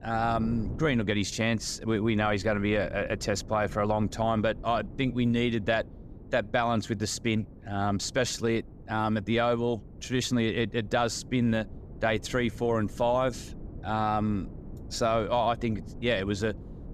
Um, Green will get his chance. We, we know he's going to be a, a test player for a long time, but I think we needed that, that balance with the spin, um, especially at, um, at the Oval. Traditionally, it, it does spin the day three, four, and five. Um, so I think, yeah, it was a.